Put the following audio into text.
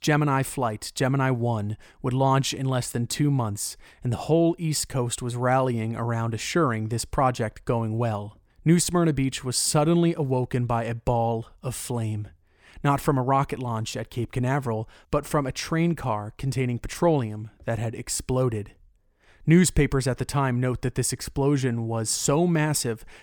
Gemini flight, Gemini 1, would launch in less than two months, and the whole East Coast was rallying around assuring this project going well. New Smyrna Beach was suddenly awoken by a ball of flame. Not from a rocket launch at Cape Canaveral, but from a train car containing petroleum that had exploded. Newspapers at the time note that this explosion was so massive